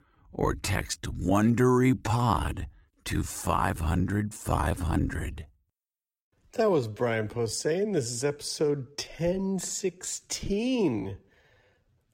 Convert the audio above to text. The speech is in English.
or text WonderyPod to 500 500 That was Brian Posay and This is episode 1016